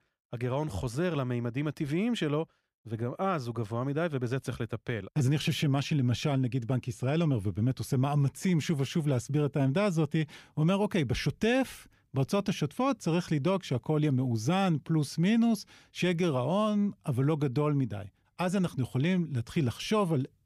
הגירעון חוזר למימדים הטבעיים שלו וגם אז הוא גבוה מדי ובזה צריך לטפל. אז אני חושב שמה שלמשל נגיד בנק ישראל אומר ובאמת עושה מאמצים שוב ושוב להסביר את העמדה הזאת, הוא אומר אוקיי בשוטף, בארצות השוטפות צריך לדאוג שהכל יהיה מאוזן פלוס מינוס, שיהיה גירעון אבל לא גדול מדי. אז אנחנו יכולים להתחיל לחשוב על